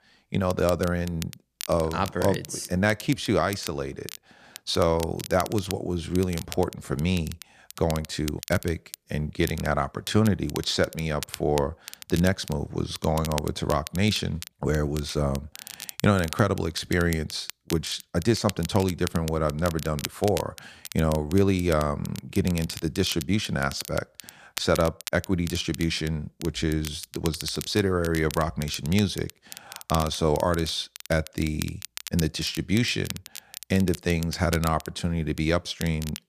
you know the other end of, operates, of, and that keeps you isolated. So that was what was really important for me going to Epic and getting that opportunity, which set me up for the next move was going over to Rock Nation where it was um, you know an incredible experience which I did something totally different than what I've never done before you know really um, getting into the distribution aspect set up equity distribution which is was the subsidiary of Rock Nation Music uh, so artists at the in the distribution End of things had an opportunity to be upstream